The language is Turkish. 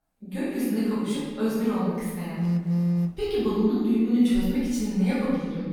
gökyüzüne kavuşup özgür olmak isteyen Peki balonun düğümünü çözmek için ne yapabilirim?